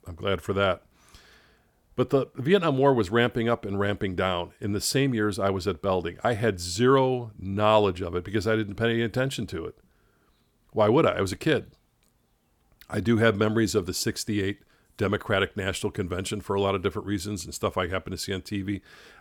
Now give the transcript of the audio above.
I'm glad for that but the Vietnam War was ramping up and ramping down in the same years I was at Belding. I had zero knowledge of it because I didn't pay any attention to it why would I I was a kid I do have memories of the 68 Democratic National Convention for a lot of different reasons and stuff I happen to see on TV